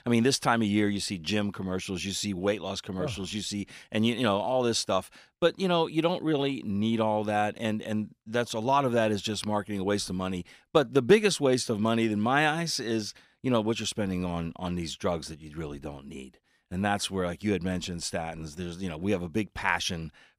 i mean this time of year you see gym commercials you see weight loss commercials oh. you see and you, you know all this stuff but you know you don't really need all that and and that's a lot of that is just marketing a waste of money but the biggest waste of money in my eyes is you know what you're spending on on these drugs that you really don't need and that's where like you had mentioned statins there's you know we have a big passion